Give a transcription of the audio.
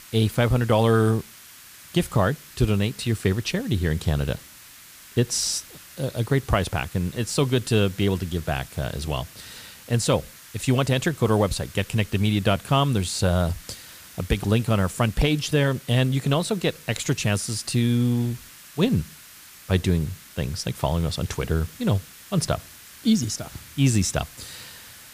a $500 gift card to donate to your favorite charity here in Canada. It's a great prize pack, and it's so good to be able to give back uh, as well. And so, if you want to enter, go to our website, getconnectedmedia.com. There's uh, a big link on our front page there. And you can also get extra chances to win by doing things like following us on Twitter, you know, fun stuff easy stuff easy stuff